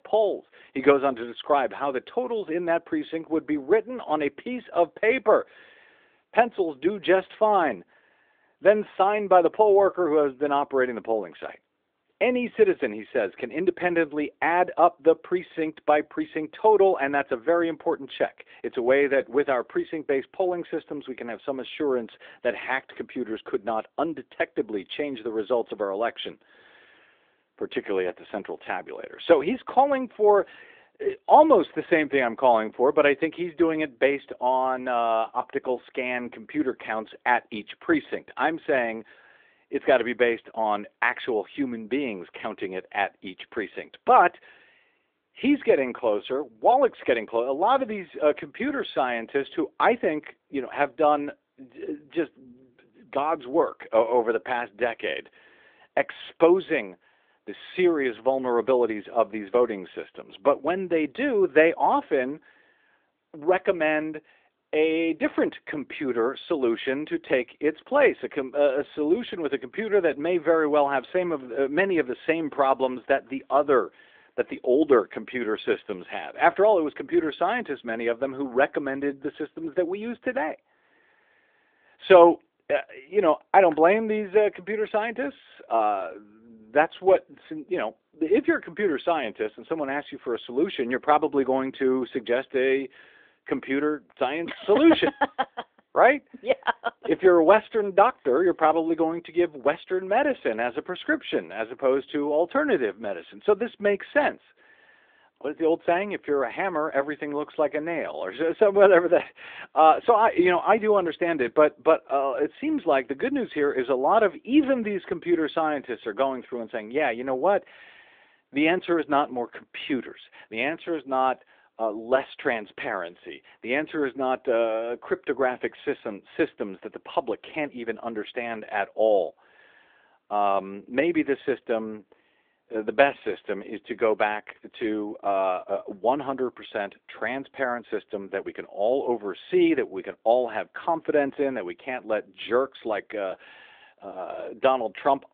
polls. He goes on to describe how the totals in that precinct would be written on a piece of paper. Pencils do just fine, then signed by the poll worker who has been operating the polling site. Any citizen, he says, can independently add up the precinct by precinct total, and that's a very important check. It's a way that with our precinct based polling systems, we can have some assurance that hacked computers could not undetectably change the results of our election, particularly at the central tabulator. So he's calling for almost the same thing I'm calling for, but I think he's doing it based on uh, optical scan computer counts at each precinct. I'm saying. It's got to be based on actual human beings counting it at each precinct. but he's getting closer. Wallach's getting closer a lot of these uh, computer scientists who I think you know have done d- just God's work o- over the past decade exposing the serious vulnerabilities of these voting systems. but when they do, they often recommend. A different computer solution to take its place—a com- a solution with a computer that may very well have same of, uh, many of the same problems that the other, that the older computer systems had. After all, it was computer scientists, many of them, who recommended the systems that we use today. So, uh, you know, I don't blame these uh, computer scientists. Uh, that's what you know. If you're a computer scientist and someone asks you for a solution, you're probably going to suggest a. Computer science solution, right? Yeah. if you're a Western doctor, you're probably going to give Western medicine as a prescription, as opposed to alternative medicine. So this makes sense. What is the old saying? If you're a hammer, everything looks like a nail, or so whatever that. Uh, so I, you know, I do understand it, but but uh, it seems like the good news here is a lot of even these computer scientists are going through and saying, yeah, you know what? The answer is not more computers. The answer is not uh, less transparency. The answer is not uh, cryptographic system systems that the public can't even understand at all. Um, maybe the system, uh, the best system is to go back to uh, a 100% transparent system that we can all oversee, that we can all have confidence in, that we can't let jerks like uh, uh, Donald Trump